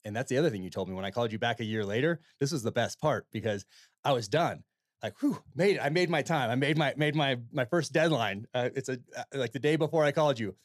and that's the other thing you told me when I called you back a year later. This was the best part because I was done. Like, whoo, made it. I made my time. I made my made my my first deadline. Uh, it's a uh, like the day before I called you.